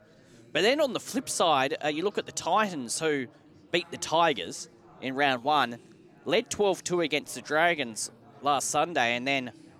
But then on the flip side, uh, you look at the Titans who beat the Tigers in round one, led 12-2 against the Dragons last Sunday and then